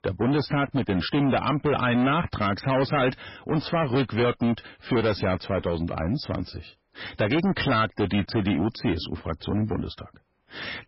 der Bundestag mit den Stimmen der Ampel einen Nachtragshaushalt und zwar rückwirkend für das Jahr 2021. Dagegen klagte die CDU-CSU-Fraktion im Bundestag.